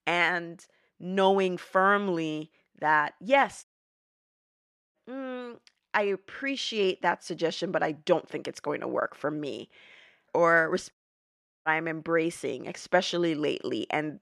and knowing firmly that, yes, Mm, I appreciate that suggestion, but I don't think it's going to work for me. Or responses that I'm embracing, especially lately, and